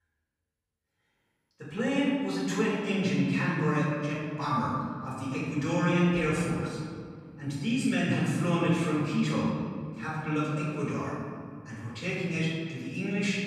The plane was a twin-engine Canberra jet bomber of the Ecuadorian Air Force, and these men had flown it from Quito, capital of Ecuador, and were taking it to the English